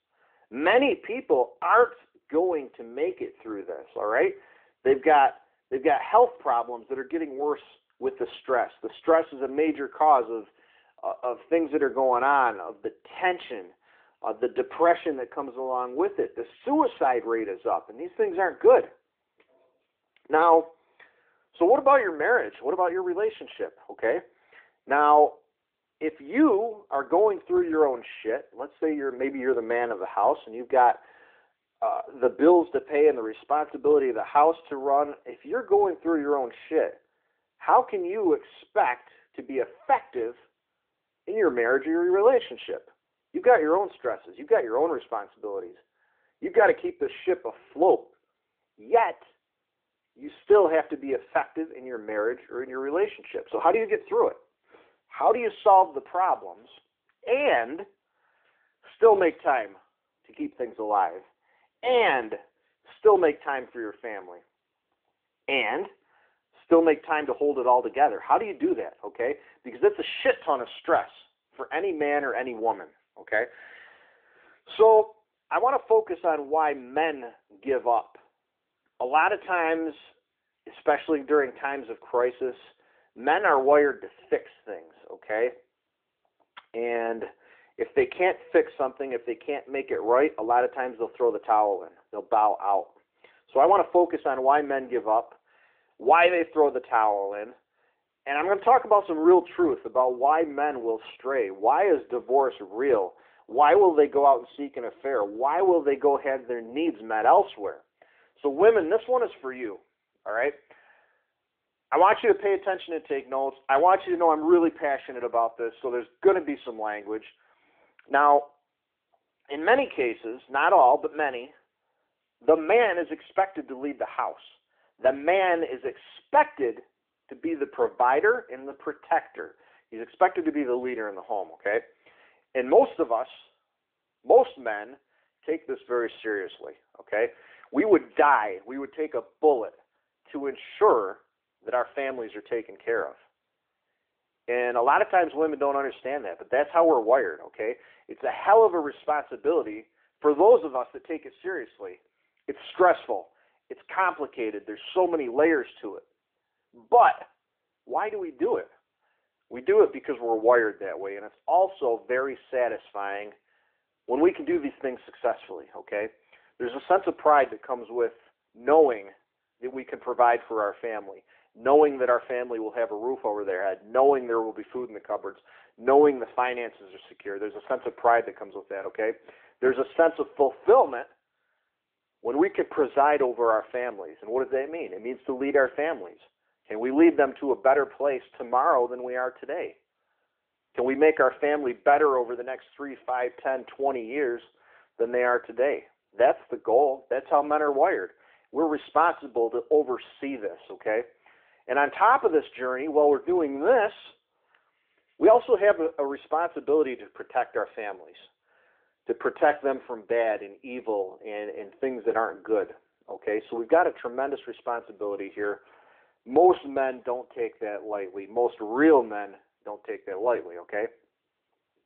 many people aren't going to make it through this all right they've got they've got health problems that are getting worse with the stress the stress is a major cause of of things that are going on of the tension of the depression that comes along with it the suicide rate is up and these things aren't good now so what about your marriage what about your relationship okay now if you are going through your own shit let's say you're maybe you're the man of the house and you've got uh, the bills to pay and the responsibility of the house to run if you're going through your own shit how can you expect to be effective in your marriage or your relationship you've got your own stresses you've got your own responsibilities you've got to keep the ship afloat yet you still have to be effective in your marriage or in your relationship. So, how do you get through it? How do you solve the problems and still make time to keep things alive and still make time for your family and still make time to hold it all together? How do you do that? Okay, because it's a shit ton of stress for any man or any woman. Okay, so I want to focus on why men give up. A lot of times, especially during times of crisis, men are wired to fix things, okay? And if they can't fix something, if they can't make it right, a lot of times they'll throw the towel in. They'll bow out. So I wanna focus on why men give up, why they throw the towel in, and I'm gonna talk about some real truth about why men will stray. Why is divorce real? Why will they go out and seek an affair? Why will they go have their needs met elsewhere? So, women, this one is for you. All right. I want you to pay attention and take notes. I want you to know I'm really passionate about this. So, there's going to be some language. Now, in many cases, not all, but many, the man is expected to lead the house. The man is expected to be the provider and the protector. He's expected to be the leader in the home. Okay. And most of us, most men, take this very seriously, okay? We would die, we would take a bullet to ensure that our families are taken care of. And a lot of times women don't understand that, but that's how we're wired, okay? It's a hell of a responsibility for those of us that take it seriously. It's stressful. It's complicated. There's so many layers to it. But why do we do it? We do it because we're wired that way and it's also very satisfying. When we can do these things successfully, okay? There's a sense of pride that comes with knowing that we can provide for our family, knowing that our family will have a roof over their head, knowing there will be food in the cupboards, knowing the finances are secure. There's a sense of pride that comes with that, okay? There's a sense of fulfillment when we can preside over our families. And what does that mean? It means to lead our families. Can okay? we lead them to a better place tomorrow than we are today? Can we make our family better over the next three, five, 10, 20 years than they are today? That's the goal. That's how men are wired. We're responsible to oversee this, okay? And on top of this journey, while we're doing this, we also have a responsibility to protect our families, to protect them from bad and evil and, and things that aren't good, okay? So we've got a tremendous responsibility here. Most men don't take that lightly, most real men don't take that lightly okay